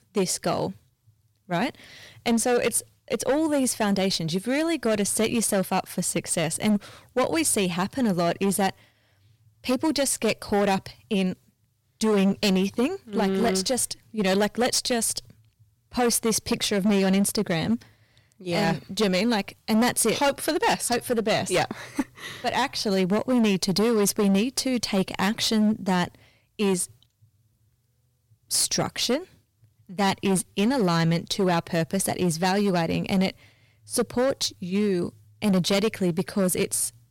this goal right and so it's it's all these foundations you've really got to set yourself up for success and what we see happen a lot is that people just get caught up in doing anything Mm. like let's just you know like let's just post this picture of me on instagram yeah. And, do you mean like, and that's it? Hope for the best. Hope for the best. Yeah. but actually, what we need to do is we need to take action that is structure that is in alignment to our purpose, that is value adding and it supports you energetically because it's